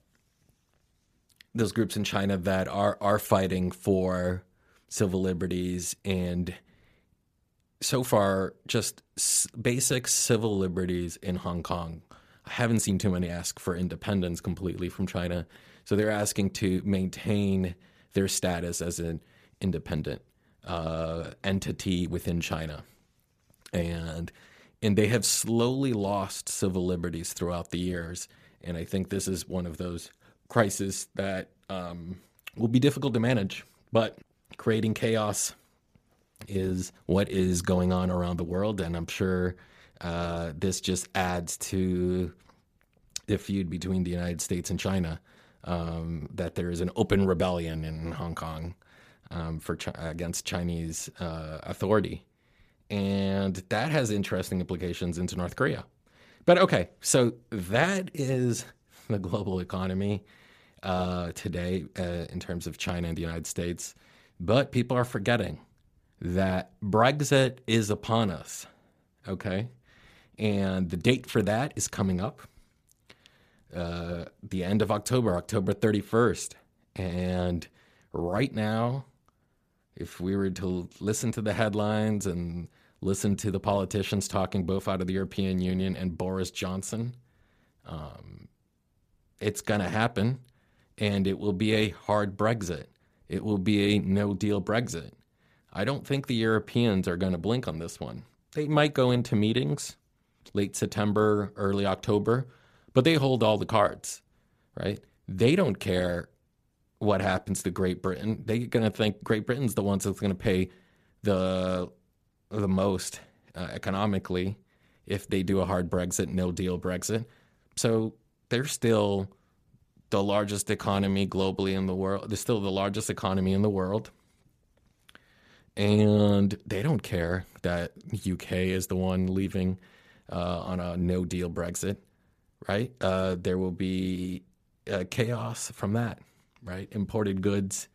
those groups in China that are, are fighting for civil liberties and. So far, just basic civil liberties in Hong Kong. I haven't seen too many ask for independence completely from China. So they're asking to maintain their status as an independent uh, entity within China. And, and they have slowly lost civil liberties throughout the years. And I think this is one of those crises that um, will be difficult to manage, but creating chaos. Is what is going on around the world. And I'm sure uh, this just adds to the feud between the United States and China um, that there is an open rebellion in Hong Kong um, for chi- against Chinese uh, authority. And that has interesting implications into North Korea. But okay, so that is the global economy uh, today uh, in terms of China and the United States. But people are forgetting. That Brexit is upon us, okay? And the date for that is coming up, uh, the end of October, October 31st. And right now, if we were to listen to the headlines and listen to the politicians talking both out of the European Union and Boris Johnson, um, it's gonna happen and it will be a hard Brexit, it will be a no deal Brexit. I don't think the Europeans are going to blink on this one. They might go into meetings late September, early October, but they hold all the cards, right? They don't care what happens to Great Britain. They're going to think Great Britain's the ones that's going to pay the, the most economically if they do a hard Brexit, no deal Brexit. So they're still the largest economy globally in the world. They're still the largest economy in the world. And they don't care that UK is the one leaving uh, on a No Deal Brexit, right? Uh, there will be uh, chaos from that, right? Imported goods